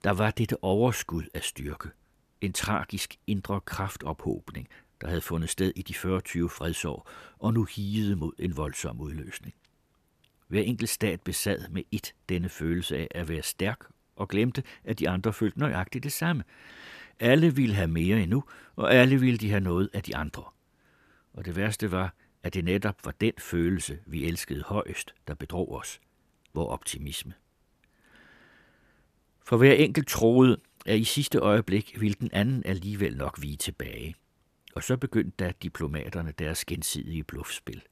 der var dette overskud af styrke. En tragisk indre kraftophobning, der havde fundet sted i de 40-20 fredsår, og nu higede mod en voldsom udløsning. Hver enkelt stat besad med et denne følelse af at være stærk, og glemte, at de andre følte nøjagtigt det samme alle ville have mere endnu, og alle ville de have noget af de andre. Og det værste var, at det netop var den følelse, vi elskede højst, der bedrog os. Vores optimisme. For hver enkelt troede, at i sidste øjeblik ville den anden alligevel nok vige tilbage. Og så begyndte da diplomaterne deres gensidige bluffspil.